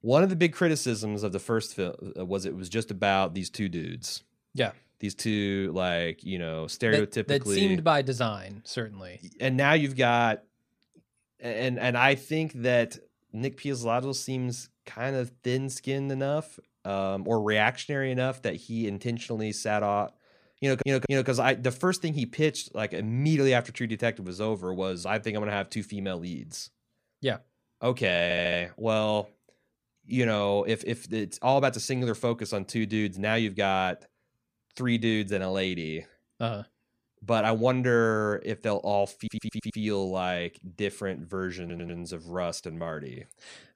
one of the big criticisms of the first film was it was just about these two dudes yeah these two like you know stereotypically that, that seemed by design certainly and now you've got and and I think that Nick Pizzolatto seems kind of thin skinned enough, um, or reactionary enough that he intentionally sat off, you know, because I the first thing he pitched like immediately after True Detective was over was I think I'm gonna have two female leads. Yeah. Okay. Well, you know, if if it's all about the singular focus on two dudes, now you've got three dudes and a lady. Uh. Uh-huh. But I wonder if they'll all feel like different versions of Rust and Marty.